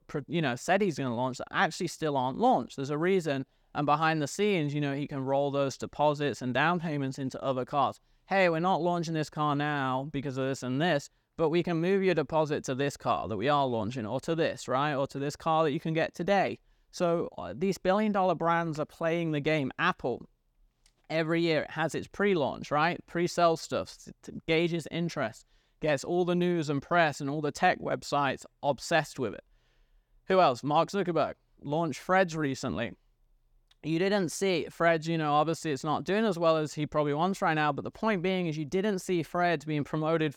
you know said he's going to launch that actually still aren't launched. There's a reason. And behind the scenes, you know he can roll those deposits and down payments into other cars. Hey, we're not launching this car now because of this and this, but we can move your deposit to this car that we are launching, or to this, right, or to this car that you can get today. So these billion-dollar brands are playing the game. Apple, every year it has its pre-launch, right? pre sell stuff, gauges interest, gets all the news and press and all the tech websites obsessed with it. Who else? Mark Zuckerberg launched Freds recently. You didn't see Freds. You know, obviously it's not doing as well as he probably wants right now. But the point being is, you didn't see Freds being promoted